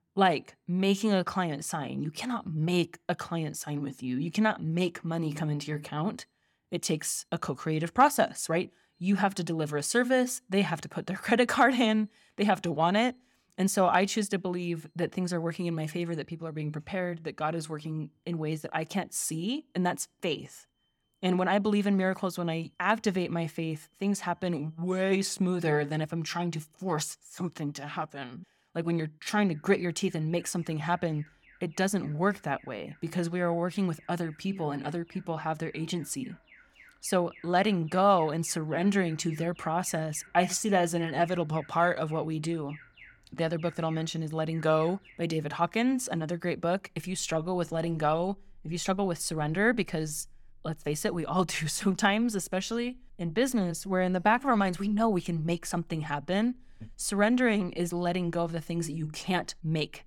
like making a client sign. You cannot make a client sign with you, you cannot make money come into your account. It takes a co creative process, right? You have to deliver a service, they have to put their credit card in, they have to want it. And so I choose to believe that things are working in my favor, that people are being prepared, that God is working in ways that I can't see, and that's faith. And when I believe in miracles, when I activate my faith, things happen way smoother than if I'm trying to force something to happen. Like when you're trying to grit your teeth and make something happen, it doesn't work that way because we are working with other people and other people have their agency. So letting go and surrendering to their process, I see that as an inevitable part of what we do. The other book that I'll mention is Letting Go by David Hawkins, another great book. If you struggle with letting go, if you struggle with surrender because Let's face it, we all do sometimes, especially in business, where in the back of our minds, we know we can make something happen. Surrendering is letting go of the things that you can't make